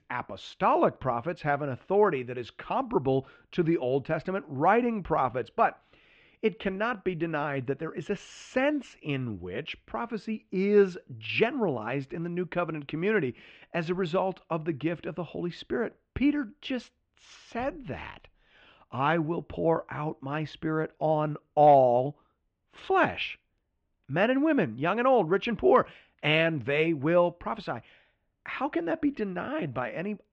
apostolic prophets have an authority that is comparable to the Old Testament writing prophets. But it cannot be denied that there is a sense in which prophecy is generalized in the New Covenant community as a result of the gift of the Holy Spirit. Peter just said that. I will pour out my Spirit on all flesh, men and women, young and old, rich and poor, and they will prophesy. How can that be denied by any